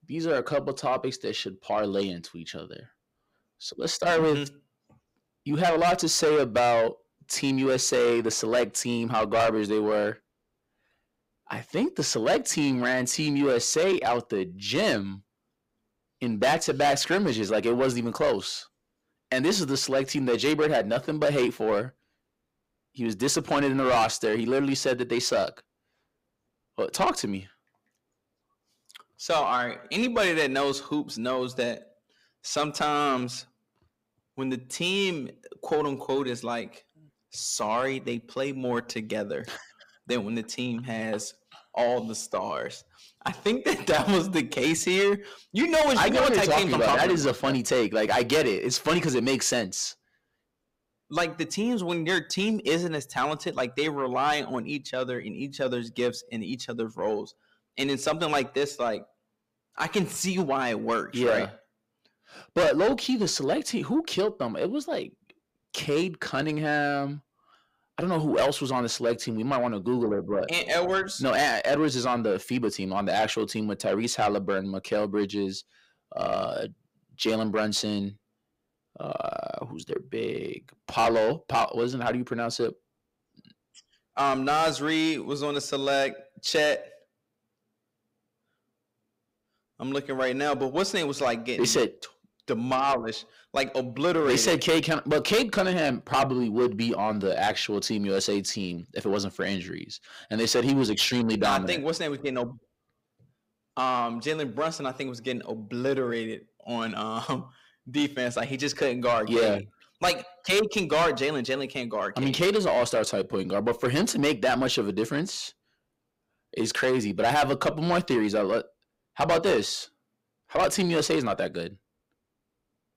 These are a couple of topics that should parlay into each other. So let's start mm-hmm. with. You had a lot to say about Team USA, the select team, how garbage they were. I think the select team ran Team USA out the gym in back to back scrimmages. Like it wasn't even close. And this is the select team that J Bird had nothing but hate for. He was disappointed in the roster. He literally said that they suck. But talk to me. So, all right. Anybody that knows hoops knows that sometimes when the team quote unquote is like sorry they play more together than when the team has all the stars i think that that was the case here you know, it's, I you know what you are talking, talking about that is a funny take like i get it it's funny cuz it makes sense like the teams when your team isn't as talented like they rely on each other in each other's gifts and each other's roles and in something like this like i can see why it works yeah. right but low key, the select team who killed them—it was like Cade Cunningham. I don't know who else was on the select team. We might want to Google it. Ant Edwards. Uh, no, Aunt Edwards is on the FIBA team, on the actual team with Tyrese Halliburton, Mikael Bridges, uh, Jalen Brunson. Uh, who's their big Paulo? Pa- Wasn't how do you pronounce it? Um, Nas Reed was on the select. Chat. I'm looking right now, but what's the name was like getting? They said. Demolish, like obliterate. They said Kate, but Kay Cunningham probably would be on the actual Team USA team if it wasn't for injuries. And they said he was extremely now dominant. I think what's name was getting, ob- um, Jalen Brunson. I think was getting obliterated on um defense. Like he just couldn't guard. Yeah, Kay. like Kate can guard Jalen. Jalen can not guard. Kay. I mean, Kate is an All Star type point guard, but for him to make that much of a difference is crazy. But I have a couple more theories. How about this? How about Team USA is not that good.